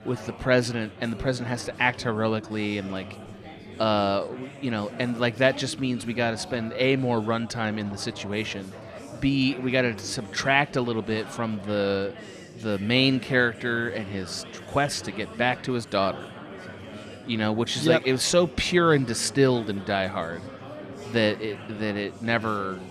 with the president and the president has to act heroically and like uh you know and like that just means we gotta spend a more runtime in the situation, B, we gotta subtract a little bit from the the main character and his quest to get back to his daughter. You know, which is yep. like it was so pure and distilled in Die Hard that it that it never